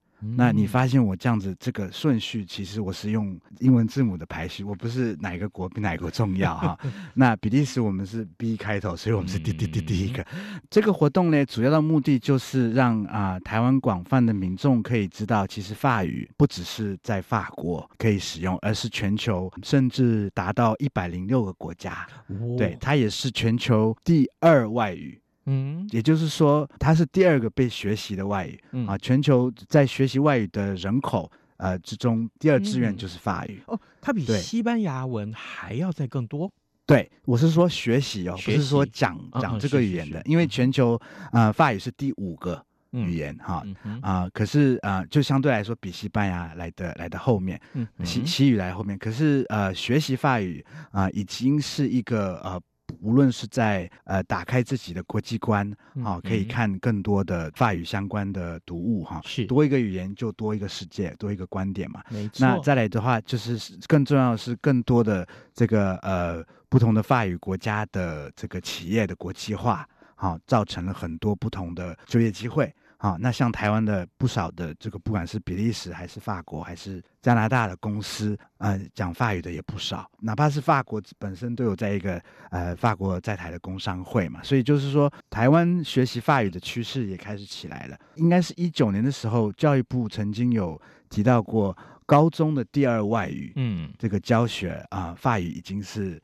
那你发现我这样子这个顺序，其实我是用英文字母的排序，我不是哪个国比哪个国重要哈。那比利时我们是 B 开头，所以我们是第一个。嗯、这个活动呢，主要的目的就是让啊、呃、台湾广泛的民众可以知道，其实法语不只是在法国可以使用，而是全球甚至达到一百零六个国家、哦，对，它也是全球第二外语。嗯，也就是说，它是第二个被学习的外语、嗯、啊。全球在学习外语的人口呃之中，第二志愿就是法语、嗯、哦。它比西班牙文还要再更多？对，嗯、我是说学习哦學，不是说讲讲这个语言的。嗯嗯、因为全球啊、呃，法语是第五个语言哈、嗯、啊、嗯呃，可是啊、呃，就相对来说比西班牙来的来的后面，嗯嗯、西西语来后面。可是呃，学习法语啊、呃，已经是一个呃。无论是在呃打开自己的国际观啊、哦嗯，可以看更多的法语相关的读物哈、哦，是多一个语言就多一个世界，多一个观点嘛。没错，那再来的话就是更重要的是更多的这个呃不同的法语国家的这个企业的国际化啊、哦，造成了很多不同的就业机会。好、哦，那像台湾的不少的这个，不管是比利时还是法国还是加拿大的公司，呃，讲法语的也不少，哪怕是法国本身都有在一个呃法国在台的工商会嘛，所以就是说，台湾学习法语的趋势也开始起来了。应该是一九年的时候，教育部曾经有提到过。高中的第二外语，嗯，这个教学啊、呃，法语已经是